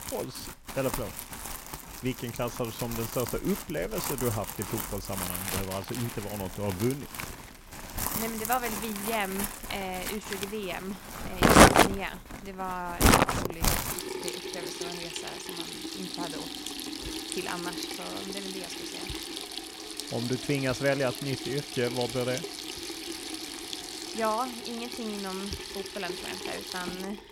Eller förlåt, vilken hade du som den största upplevelse du haft i fotbollssammanhang? Behöver alltså inte vara något du har vunnit? Nej men det var väl VM, eh, U20-VM eh, i Papua Det var en otrolig häftig upplevelse och en resa som man inte hade åkt till annars. Så det är väl det jag skulle säga. Om du tvingas välja ett nytt yrke, vad blir det? Ja, ingenting inom fotbollen tror jag inte, utan